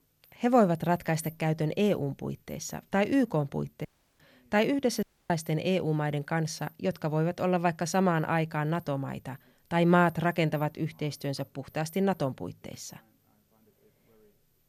He voivat ratkaista käytön EU-puitteissa tai YK-puitteissa tai yhdessä sellaisten EU-maiden kanssa, jotka voivat olla vaikka samaan aikaan NATO-maita tai maat rakentavat yhteistyönsä puhtaasti NATO-puitteissa.